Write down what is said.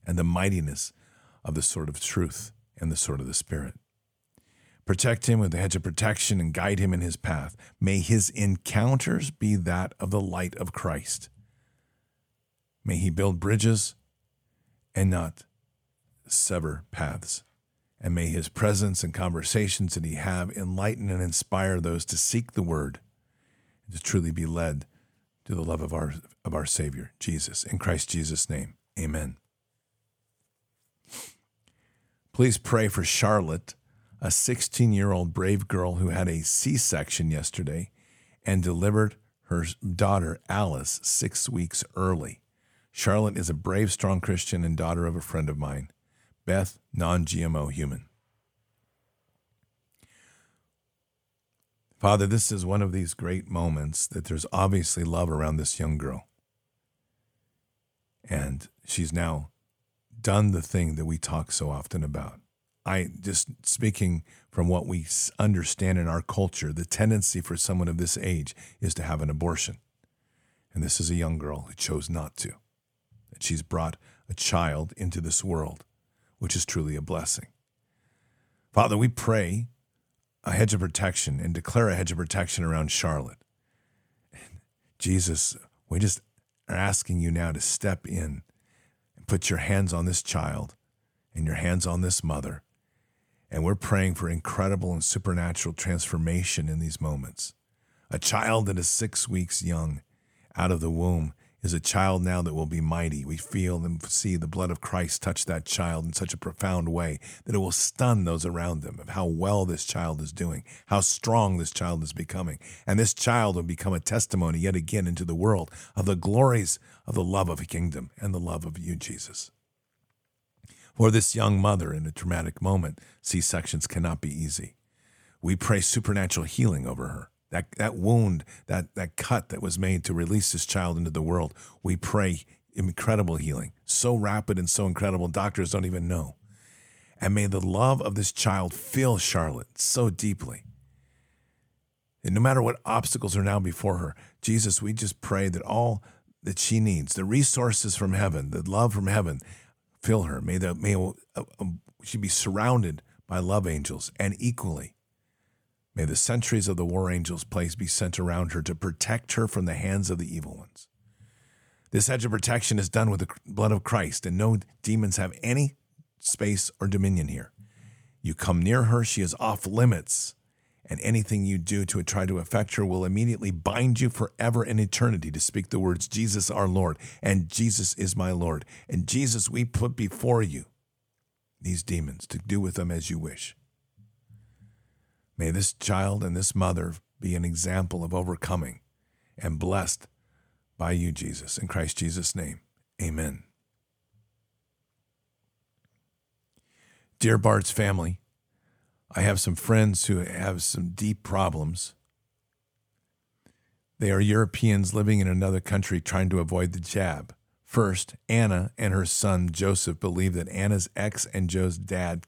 and the mightiness of the sword of truth and the sword of the spirit. protect him with the hedge of protection and guide him in his path. may his encounters be that of the light of christ. may he build bridges and not sever paths. and may his presence and conversations that he have enlighten and inspire those to seek the word and to truly be led to the love of our of our savior Jesus in Christ Jesus name amen please pray for Charlotte a 16-year-old brave girl who had a C-section yesterday and delivered her daughter Alice 6 weeks early Charlotte is a brave strong christian and daughter of a friend of mine Beth non gmo human Father this is one of these great moments that there's obviously love around this young girl. And she's now done the thing that we talk so often about. I just speaking from what we understand in our culture, the tendency for someone of this age is to have an abortion. And this is a young girl who chose not to. That she's brought a child into this world, which is truly a blessing. Father we pray a hedge of protection and declare a hedge of protection around Charlotte. And Jesus, we just are asking you now to step in and put your hands on this child and your hands on this mother. And we're praying for incredible and supernatural transformation in these moments. A child that is six weeks young, out of the womb. Is a child now that will be mighty. We feel and see the blood of Christ touch that child in such a profound way that it will stun those around them of how well this child is doing, how strong this child is becoming. And this child will become a testimony yet again into the world of the glories of the love of a kingdom and the love of you, Jesus. For this young mother in a traumatic moment, C sections cannot be easy. We pray supernatural healing over her. That, that wound, that that cut that was made to release this child into the world, we pray incredible healing. So rapid and so incredible, doctors don't even know. And may the love of this child fill Charlotte so deeply. And no matter what obstacles are now before her, Jesus, we just pray that all that she needs, the resources from heaven, the love from heaven, fill her. May, the, may she be surrounded by love angels and equally. May the sentries of the war angel's place be sent around her to protect her from the hands of the evil ones. This edge of protection is done with the blood of Christ, and no demons have any space or dominion here. You come near her, she is off limits, and anything you do to try to affect her will immediately bind you forever in eternity. To speak the words, "Jesus, our Lord," and "Jesus is my Lord," and "Jesus, we put before you," these demons to do with them as you wish. May this child and this mother be an example of overcoming and blessed by you, Jesus. In Christ Jesus' name, amen. Dear Bart's family, I have some friends who have some deep problems. They are Europeans living in another country trying to avoid the jab. First, Anna and her son, Joseph, believe that Anna's ex and Joe's dad